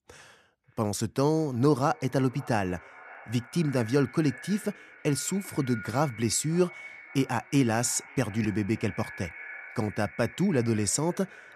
Pendant ce temps, Nora est à l'hôpital. Victime d'un viol collectif, elle souffre de graves blessures et a hélas perdu le bébé qu'elle portait. Quant à Patou, l'adolescente,